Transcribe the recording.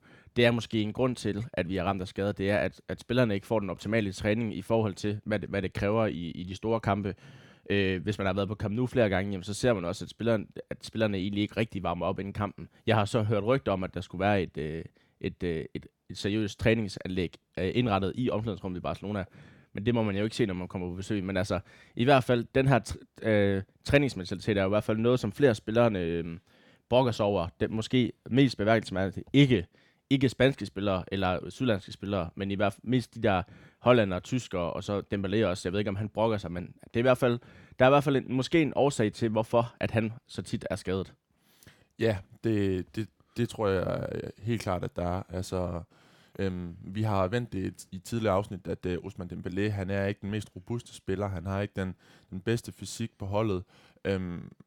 Det er måske en grund til, at vi er ramt af skader. Det er, at, at spillerne ikke får den optimale træning i forhold til, hvad det kræver i, i de store kampe. Hvis man har været på kamp nu flere gange, så ser man også at spillerne, at spillerne egentlig ikke rigtig varme op inden kampen. Jeg har så hørt rygter om, at der skulle være et, et, et seriøst træningsanlæg indrettet i omfaldsrummet i Barcelona, men det må man jo ikke se, når man kommer på besøg. Men altså, i hvert fald den her træningsmentalitet er jo i hvert fald noget, som flere spillerne brokker sig over. Det er måske mest bemærkelsesværdigt ikke ikke spanske spillere eller sydlandske spillere, men i hvert fald mest de der hollandere, tyskere og så den også. jeg ved ikke, om han brokker sig, men det er i hvert fald, der er i hvert fald en, måske en årsag til, hvorfor at han så tit er skadet. Ja, det, det, det tror jeg helt klart, at der er. Altså, øhm, vi har vendt i, t- i tidligere afsnit, at uh, Osman Dembélé, han er ikke den mest robuste spiller. Han har ikke den, den bedste fysik på holdet. Øhm,